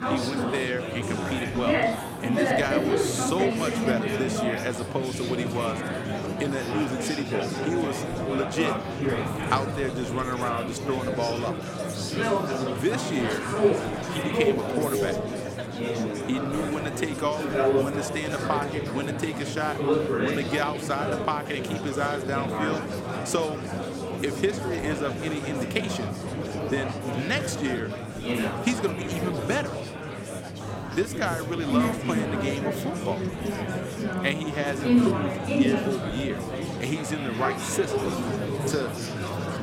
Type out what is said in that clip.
He went there and competed well. And this guy was so much better this year as opposed to what he was in that Music City Bowl. He was legit out there just running around, just throwing the ball up. This year, he became a quarterback. He knew when to take off, when to stay in the pocket, when to take a shot, when to get outside the pocket and keep his eyes downfield. So if history is of any indication, then next year, he's going to be even better. This guy really loves playing the game of football. And he has improved year over year. And he's in the right system to